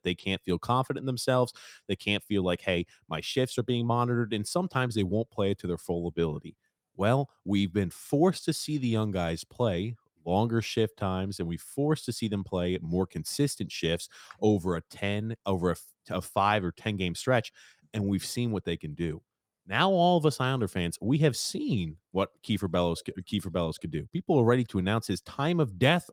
they can't feel confident in themselves they can't feel like hey my shifts are being monitored and sometimes they won't play it to their full ability well we've been forced to see the young guys play longer shift times and we've forced to see them play more consistent shifts over a 10 over a, a 5 or 10 game stretch and we've seen what they can do now all of us Islander fans, we have seen what Kiefer Bellows Kiefer Bellows could do. People are ready to announce his time of death